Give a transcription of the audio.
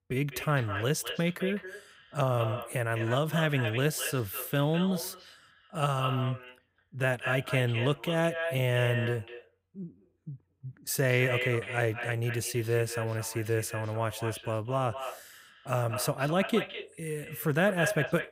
big time list maker um and I love having lists of films um that I can look at and say, okay, I, I need to see this. I want to see this. I want to watch this, blah, blah, blah. Um, so I like it for that aspect, but,